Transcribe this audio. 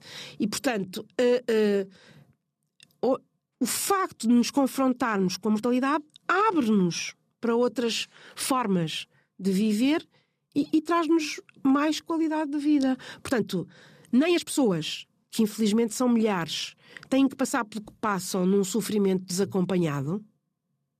E, portanto, a, a, o, o facto de nos confrontarmos com a mortalidade abre-nos para outras formas de viver e, e traz-nos mais qualidade de vida. Portanto, nem as pessoas, que infelizmente são milhares, têm que passar pelo que passam num sofrimento desacompanhado,